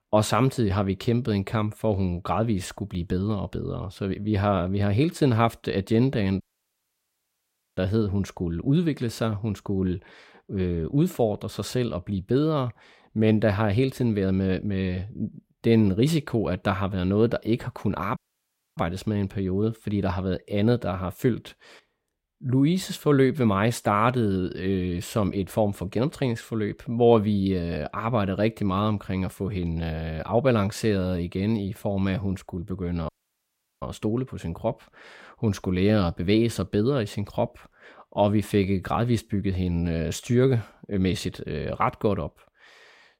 og samtidig har vi kæmpet en kamp for, at hun gradvist skulle blive bedre og bedre. Så vi, vi har vi har hele tiden haft agendaen, der hed, at hun skulle udvikle sig, hun skulle øh, udfordre sig selv og blive bedre, men der har hele tiden været med. med det er en risiko, at der har været noget, der ikke har kun arbejdes med i en periode, fordi der har været andet, der har fyldt. Louise's forløb ved mig startede øh, som et form for genoptræningsforløb, hvor vi øh, arbejdede rigtig meget omkring at få hende øh, afbalanceret igen, i form af, at hun skulle begynde at stole på sin krop, hun skulle lære at bevæge sig bedre i sin krop, og vi fik gradvist bygget hende øh, styrkemæssigt øh, ret godt op.